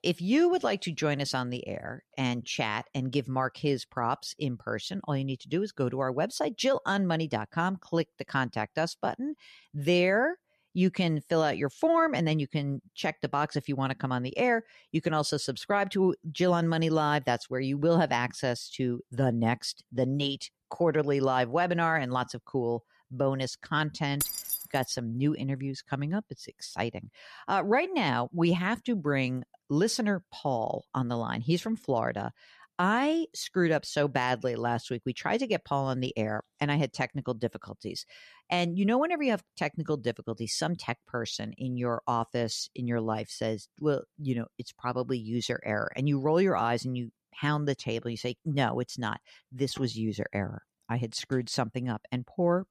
if you would like to join us on the air and chat and give Mark his props in person, all you need to do is go to our website, jillunmoney.com, click the contact us button there. You can fill out your form and then you can check the box if you want to come on the air. You can also subscribe to Jill on Money Live. That's where you will have access to the next, the Nate Quarterly Live webinar and lots of cool bonus content. We've got some new interviews coming up. It's exciting. Uh, right now, we have to bring listener Paul on the line. He's from Florida. I screwed up so badly last week. We tried to get Paul on the air and I had technical difficulties. And you know, whenever you have technical difficulties, some tech person in your office, in your life says, Well, you know, it's probably user error. And you roll your eyes and you hound the table. You say, No, it's not. This was user error. I had screwed something up. And poor